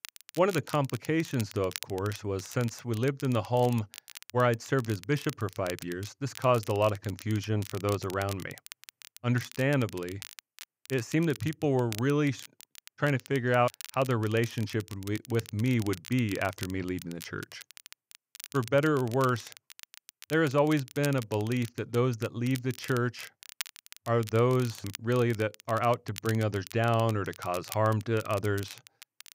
one of the complications, though, of course, was since we lived in the home where I'd served as bishop for five years, this caused a lot of confusion for those around me. Understandably, it seemed that people were really trying to figure out how their relationship with me would be after me leaving the church. For better or worse, there has always been a belief that those that leave the church are those really that are out to bring others down or to cause harm to others